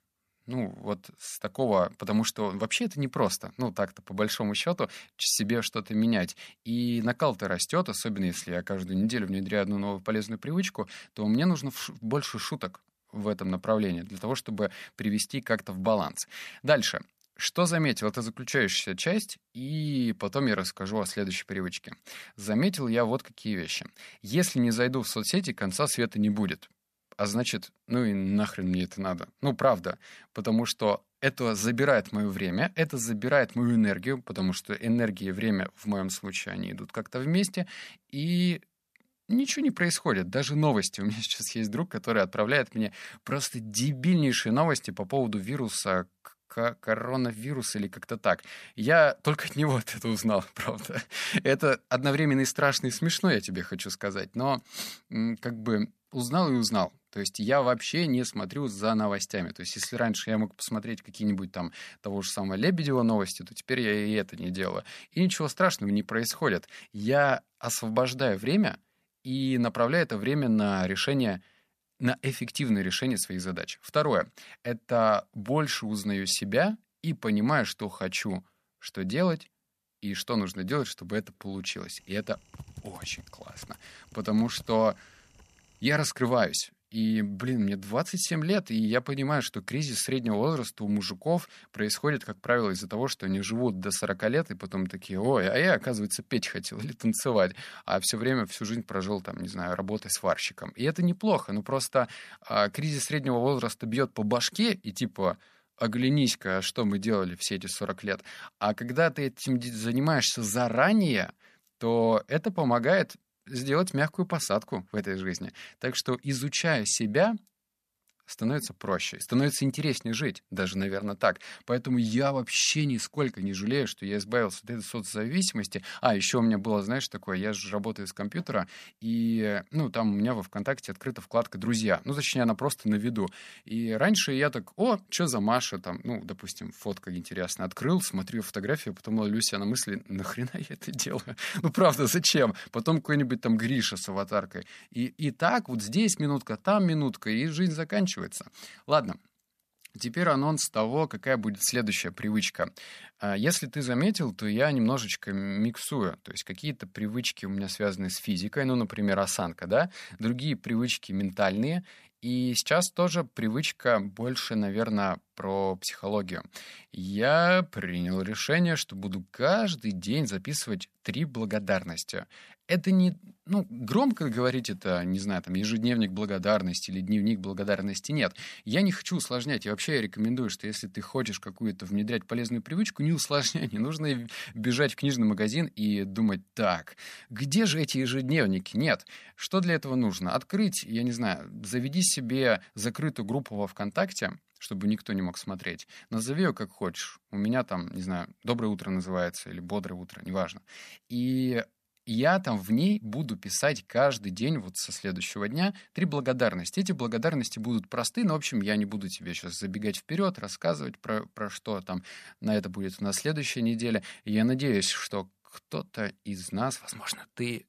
Ну, вот с такого, потому что вообще это непросто, ну, так-то по большому счету себе что-то менять. И накал-то растет, особенно если я каждую неделю внедряю одну новую полезную привычку, то мне нужно больше шуток в этом направлении для того, чтобы привести как-то в баланс. Дальше. Что заметил? Это заключающаяся часть, и потом я расскажу о следующей привычке. Заметил я вот какие вещи. Если не зайду в соцсети, конца света не будет. А значит, ну и нахрен мне это надо. Ну, правда, потому что это забирает мое время, это забирает мою энергию, потому что энергия и время, в моем случае, они идут как-то вместе, и ничего не происходит. Даже новости. У меня сейчас есть друг, который отправляет мне просто дебильнейшие новости по поводу вируса, к- коронавируса или как-то так. Я только от него это узнал, правда. Это одновременно и страшно и смешно, я тебе хочу сказать, но как бы узнал и узнал. То есть я вообще не смотрю за новостями. То есть если раньше я мог посмотреть какие-нибудь там того же самого Лебедева новости, то теперь я и это не делаю. И ничего страшного не происходит. Я освобождаю время и направляю это время на решение, на эффективное решение своих задач. Второе. Это больше узнаю себя и понимаю, что хочу, что делать, и что нужно делать, чтобы это получилось. И это очень классно. Потому что, я раскрываюсь, и блин, мне 27 лет, и я понимаю, что кризис среднего возраста у мужиков происходит, как правило, из-за того, что они живут до 40 лет и потом такие, ой, а я, оказывается, петь хотел или танцевать, а все время всю жизнь прожил там, не знаю, работая сварщиком. И это неплохо, но ну, просто а, кризис среднего возраста бьет по башке и типа оглянись, ка что мы делали все эти 40 лет. А когда ты этим занимаешься заранее, то это помогает. Сделать мягкую посадку в этой жизни. Так что изучая себя становится проще, становится интереснее жить, даже, наверное, так. Поэтому я вообще нисколько не жалею, что я избавился от этой соцзависимости. А, еще у меня было, знаешь, такое, я же работаю с компьютера, и, ну, там у меня во ВКонтакте открыта вкладка «Друзья». Ну, точнее, она просто на виду. И раньше я так, о, что за Маша там, ну, допустим, фотка интересная, открыл, смотрю фотографию, потом ловлю себя на мысли, нахрена я это делаю? Ну, правда, зачем? Потом какой-нибудь там Гриша с аватаркой. И, и так вот здесь минутка, там минутка, и жизнь заканчивается. Ладно, теперь анонс того, какая будет следующая привычка. Если ты заметил, то я немножечко миксую. То есть какие-то привычки у меня связаны с физикой, ну, например, осанка, да, другие привычки ментальные. И сейчас тоже привычка больше, наверное про психологию. Я принял решение, что буду каждый день записывать три благодарности. Это не... Ну, громко говорить это, не знаю, там, ежедневник благодарности или дневник благодарности, нет. Я не хочу усложнять. И вообще я рекомендую, что если ты хочешь какую-то внедрять полезную привычку, не усложняй, не нужно бежать в книжный магазин и думать, так, где же эти ежедневники? Нет. Что для этого нужно? Открыть, я не знаю, заведи себе закрытую группу во ВКонтакте, чтобы никто не мог смотреть. Назови ее как хочешь. У меня там, не знаю, «Доброе утро» называется или «Бодрое утро», неважно. И я там в ней буду писать каждый день вот со следующего дня три благодарности. Эти благодарности будут просты, но, в общем, я не буду тебе сейчас забегать вперед, рассказывать про, про что там на это будет на следующей неделе. Я надеюсь, что кто-то из нас, возможно, ты